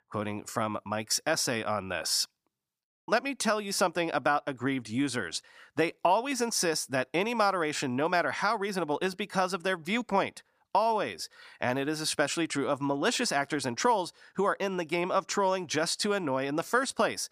quoting from Mike's essay on this. Let me tell you something about aggrieved users. They always insist that any moderation no matter how reasonable is because of their viewpoint. Always. And it is especially true of malicious actors and trolls who are in the game of trolling just to annoy in the first place.